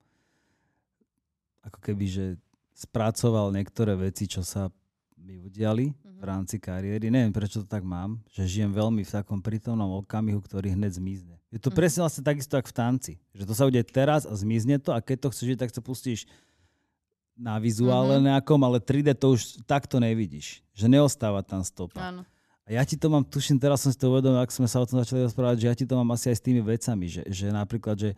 ako keby, že spracoval niektoré veci, čo sa mi udiali v rámci kariéry. Neviem, prečo to tak mám, že žijem veľmi v takom pritomnom okamihu, ktorý hneď zmizne. Je to presne vlastne takisto ako v tanci. Že to sa ude teraz a zmizne to a keď to chceš, tak to pustíš na vizuálne, uh-huh. ale 3D to už takto nevidíš, že neostáva tam stopa. Áno. A ja ti to mám, tuším, teraz som si to uvedomil, ak sme sa o tom začali rozprávať, že ja ti to mám asi aj s tými vecami, že, že napríklad, že